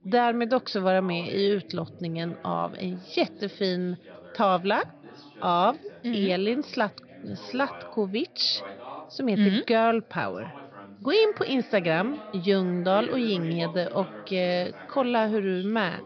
därmed också vara med i utlottningen av en jättefin tavla av mm. Elin Slat- Slatkovic som heter mm. Girl Power. Gå in på Instagram, Ljungdal och Ginghede och eh, kolla hur du är med